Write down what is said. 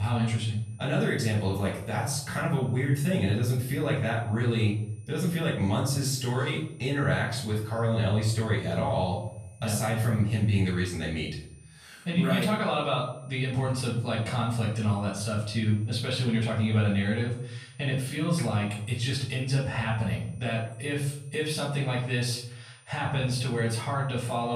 how interesting. Another example of like that's kind of a weird thing, and it doesn't feel like that really. It doesn't feel like Munce's story interacts with Carl and Ellie's story at all, yeah. aside from him being the reason they meet and right. you talk a lot about the importance of like conflict and all that stuff too especially when you're talking about a narrative and it feels like it just ends up happening that if if something like this happens to where it's hard to